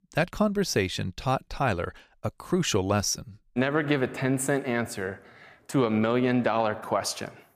That conversation taught Tyler a crucial lesson. Never give a 10 cent answer to a million dollar question.